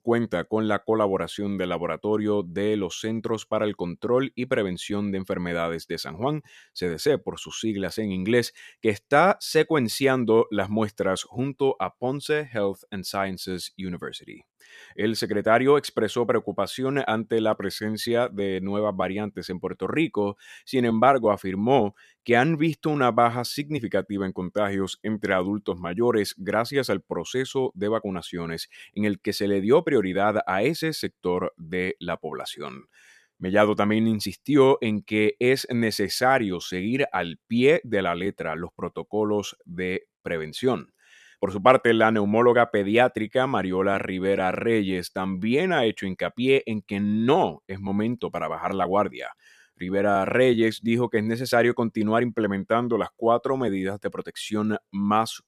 cuenta con la colaboración del Laboratorio de los Centros para el Control y Prevención de Enfermedades de San Juan, CDC por sus siglas en inglés, que está secuenciando las muestras junto a Ponce Health and Sciences University. El secretario expresó preocupación ante la presencia de nuevas variantes en Puerto Rico, sin embargo afirmó que han visto una baja significativa en contagios entre adultos mayores gracias al proceso de vacunaciones en el que se le dio prioridad a ese sector de la población. Mellado también insistió en que es necesario seguir al pie de la letra los protocolos de prevención. Por su parte, la neumóloga pediátrica Mariola Rivera Reyes también ha hecho hincapié en que no es momento para bajar la guardia. Rivera Reyes dijo que es necesario continuar implementando las cuatro medidas de protección más